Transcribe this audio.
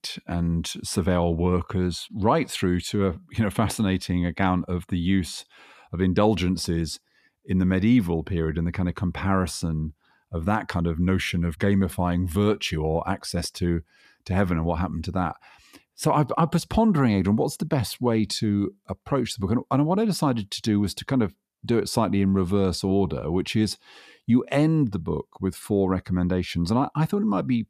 and surveil workers right through to a you know fascinating account of the use of indulgences in the medieval period and the kind of comparison of that kind of notion of gamifying virtue or access to to heaven and what happened to that so I, I was pondering adrian what's the best way to approach the book and, and what i decided to do was to kind of do it slightly in reverse order which is you end the book with four recommendations and i, I thought it might be